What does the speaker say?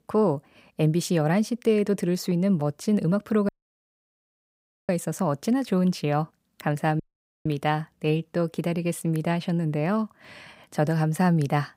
MBC 11시 대에도 들을 수 있는 멋진 음악 프로가 있어서 어찌나 좋은지요. 감사합니다. 내일 또 기다리겠습니다 하셨는데요. 저도 감사합니다.